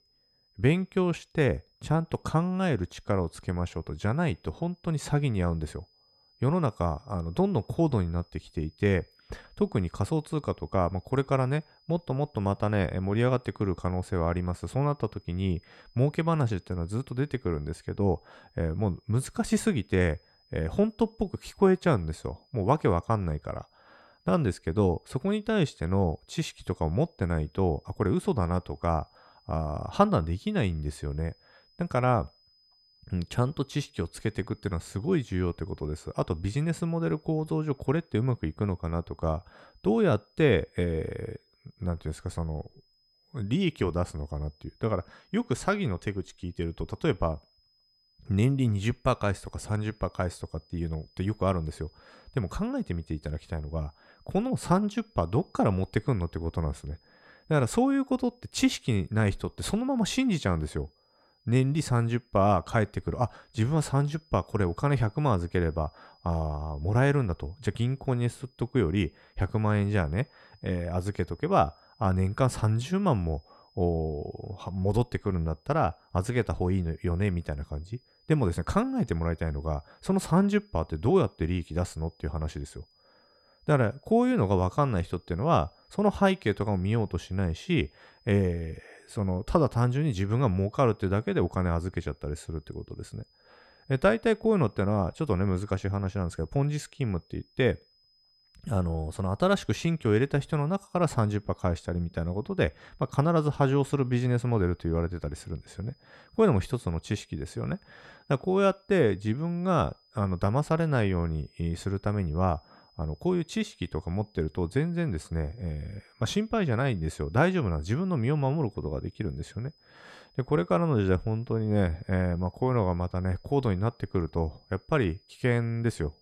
。勉強して、ちゃんと考える力をつけましょうと、じゃないと本当に詐欺に遭うんですよ。世の中あの、どんどん高度になってきていて、特に仮想通貨とか、まあ、これからね、もっともっとまたね、盛り上がってくる可能性はあります。そうなった時に、儲け話っていうのはずっと出てくるんですけど、えー、もう難しすぎて、えー、本当っぽく聞こえちゃうんですよ。もうわけわかんないから。なんですけど、そこに対しての知識とかを持ってないと、あ、これ嘘だなとか、あ、判断できないんですよね。だから、うん、ちゃんと知識をつけていくっていうのはすごい重要ってことです。あと、ビジネスモデル構造上、これってうまくいくのかなとか、どうやって、えー、なんていうんですか、その、利益を出すのかなっていう。だから、よく詐欺の手口聞いてると、例えば、年利20%返すとか30%返すとかっていうのってよくあるんですよ。でも考えてみていただきたいのが、この30%どっから持ってくんのってことなんですね。だからそういうことって知識ない人ってそのまま信じちゃうんですよ。年利30%返ってくる。あ、自分は30%これお金100万預ければ、ああ、もらえるんだと。じゃあ銀行にすっとくより100万円じゃあね、えー、預けとけば、あ、年間30万もは戻っってくるんだたたたら預けた方がいいいよねみたいな感じでもですね考えてもらいたいのがその30%ってどうやって利益出すのっていう話ですよだからこういうのが分かんない人っていうのはその背景とかも見ようとしないし、えー、そのただ単純に自分が儲かるっていうだけでお金預けちゃったりするってことですねだいたいこういうのってのはちょっとね難しい話なんですけどポンジスキームって言ってあのその新しく新居を入れた人の中から30羽返したりみたいなことで、まあ、必ず波状するビジネスモデルと言われてたりするんですよね。こういうのも一つの知識ですよね。こうやって自分があの騙されないようにするためにはあのこういう知識とか持ってると全然ですね、えーまあ、心配じゃないんですよ。大丈夫な自分の身を守ることができるんですよね。でこれからの時代本当にね、えーまあ、こういうのがまたね高度になってくるとやっぱり危険ですよ